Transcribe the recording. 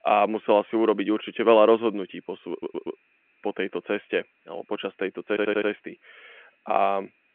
a musela si urobiť určite veľa rozhodnutí po, po tejto ceste alebo počas tejto cesty. A